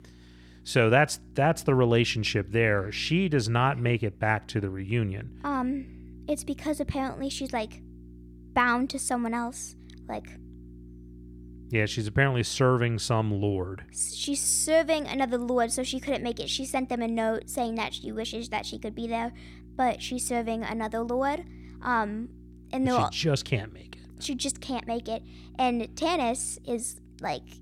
So that's that's the relationship there. She does not make it back to the reunion. Um it's because apparently she's like bound to someone else, like Yeah, she's apparently serving some lord. She's serving another lord, so she couldn't make it. She sent them a note saying that she wishes that she could be there, but she's serving another lord. Um and she all, just can't make it. She just can't make it. And Tanis is like